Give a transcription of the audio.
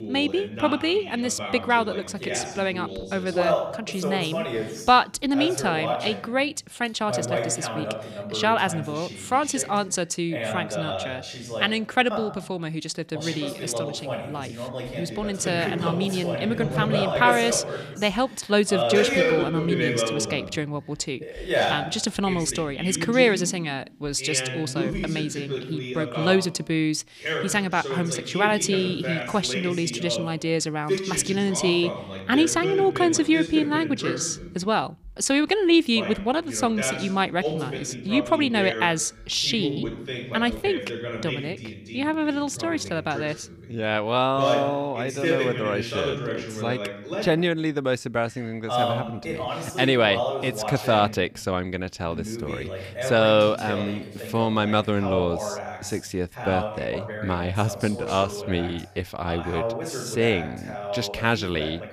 maybe, probably, and this big row that looks like it's blowing up over the country's name. But in the meantime, a great French artist left us this week, Charles Aznavour, France's answer to Frank Sinatra. An incredible performer who just lived a really astonishing life. He was born into an Armenian immigrant family in Paris. They helped loads of Jewish people and Armenians to escape during World War II. Um, just a phenomenal story. And his career as a singer was just also amazing. He broke loads of taboos. He sang about homosexuality. He questioned all these traditional ideas around masculinity. And he sang in all kinds of European languages as well. So we were going to leave you with one of the songs that you might recognize. You probably know it as She. And I think. Dominic, you have a little story to tell about this. Yeah, well, I don't know whether I should. It's like genuinely the most embarrassing thing that's ever happened to me. Anyway, it's cathartic, so I'm going to tell this story. So, um, for my mother-in-law's 60th birthday, my husband asked me if I would sing, just casually